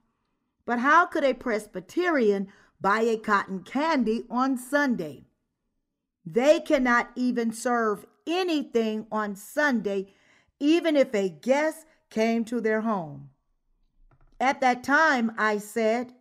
But how could a Presbyterian buy a cotton candy on Sunday? They cannot even serve. Anything on Sunday, even if a guest came to their home. At that time, I said,